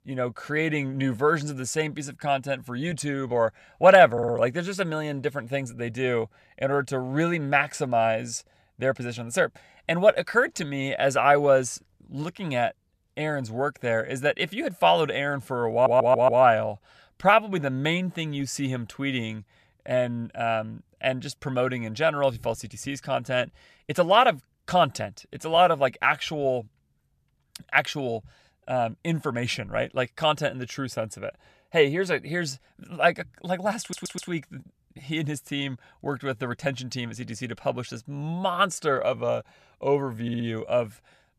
you know creating new versions of the same piece of content for YouTube or whatever. Like there's just a million different things that they do in order to really maximize their position on the SERP. And what occurred to me as I was looking at Aaron's work there is that if you had followed Aaron for a while, probably the main thing you see him tweeting. And um, and just promoting in general, if you follow CTC's content, it's a lot of content. It's a lot of like actual, actual um, information, right? Like content in the true sense of it. Hey, here's a here's like a, like last week he and his team worked with the retention team at CTC to publish this monster of a overview of